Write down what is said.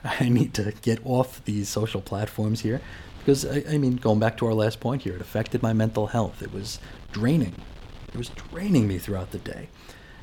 i need to get off these social platforms here because I, I mean going back to our last point here it affected my mental health it was draining it was draining me throughout the day